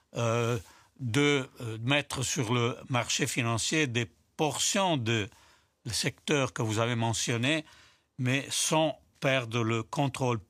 euh, de mettre sur le marché financier des portions de secteurs que vous avez mentionnés, mais sans perdre le contrôle